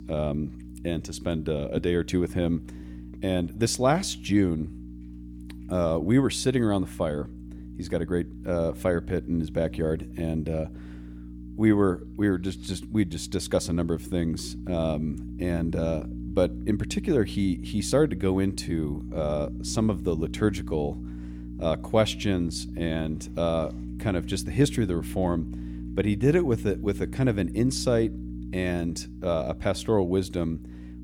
and to spend uh, a day or two with him. And this last June, uh, we were sitting around the fire. He's got a great uh, fire pit in his backyard, and uh, we, were, we were just, just we'd just discuss a number of things. Um, and, uh, but in particular he, he started to go into uh, some of the liturgical uh, questions and uh, kind of just the history of the reform. but he did it with a, with a kind of an insight and uh, a pastoral wisdom,